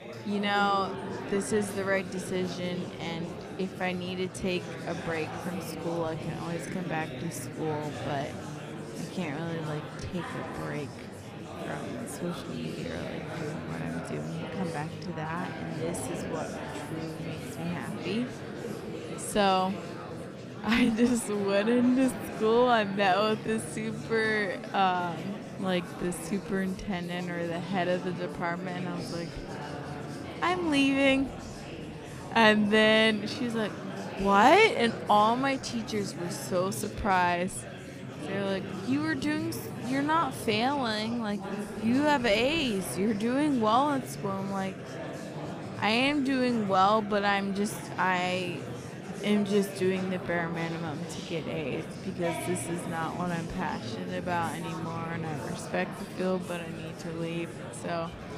you know, this is the right decision. And if I need to take a break from school, I can always come back to school, but I can't really like take a break from social media or like doing what I'm doing and come back to that. And this is what truly makes me happy. So I just went into school. I met with the super, um, like the superintendent or the head of the department, and I was like, I'm leaving. And then she's like, what? And all my teachers were so surprised. They're like you are doing. You're not failing. Like you have A's. You're doing well in school. I'm like, I am doing well, but I'm just I am just doing the bare minimum to get A's because this is not what I'm passionate about anymore. And I respect the field, but I need to leave. So,